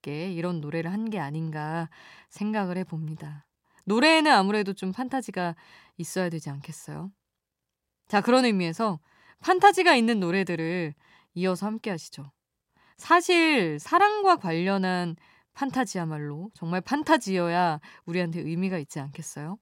이런 노래를 한게 아닌가 생각을 해봅니다 노래에는 아무래도 좀 판타지가 있어야 되지 않겠어요 자 그런 의미에서 판타지가 있는 노래들을 이어서 함께 하시죠 사실 사랑과 관련한 판타지야말로 정말 판타지여야 우리한테 의미가 있지 않겠어요?